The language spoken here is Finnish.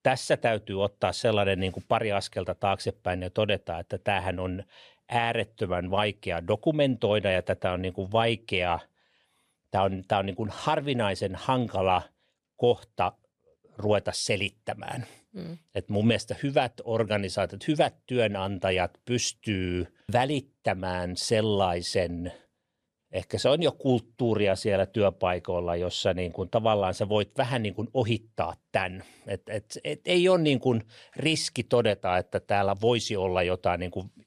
Tässä täytyy ottaa sellainen niin kuin pari askelta taaksepäin ja todeta, että tämähän on äärettömän vaikea dokumentoida ja tätä on niin kuin vaikea, tämä on, tämä on niin kuin harvinaisen hankala kohta ruveta selittämään. Mm. Et mun mielestä hyvät organisaatiot, hyvät työnantajat pystyy välittämään sellaisen Ehkä se on jo kulttuuria siellä työpaikoilla, jossa niin kuin tavallaan se voit vähän niin kuin ohittaa tämän. Et, et, et, et ei ole niin kuin riski todeta, että täällä voisi olla jotain niin kuin